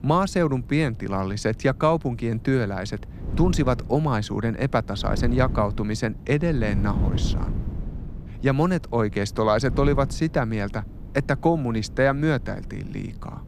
Maaseudun pientilalliset ja kaupunkien työläiset tunsivat omaisuuden epätasaisen jakautumisen edelleen nahoissaan, ja monet oikeistolaiset olivat sitä mieltä, että kommunisteja myötäiltiin liikaa.